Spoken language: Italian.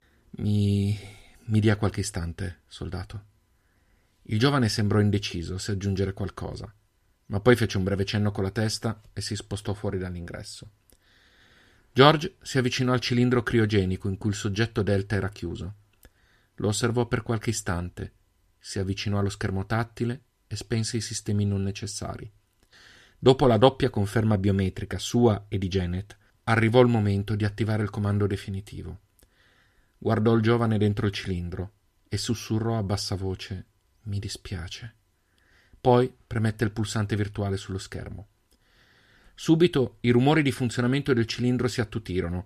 Mi. mi dia qualche istante, soldato. Il giovane sembrò indeciso se aggiungere qualcosa, ma poi fece un breve cenno con la testa e si spostò fuori dall'ingresso. George si avvicinò al cilindro criogenico in cui il soggetto delta era chiuso. Lo osservò per qualche istante, si avvicinò allo schermo tattile e spense i sistemi non necessari. Dopo la doppia conferma biometrica sua e di Janet, arrivò il momento di attivare il comando definitivo. Guardò il giovane dentro il cilindro e sussurrò a bassa voce Mi dispiace. Poi premette il pulsante virtuale sullo schermo. Subito i rumori di funzionamento del cilindro si attutirono.